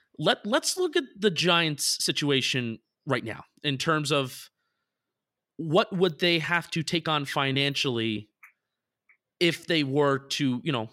let let's look at the Giants situation right now in terms of what would they have to take on financially. If they were to, you know,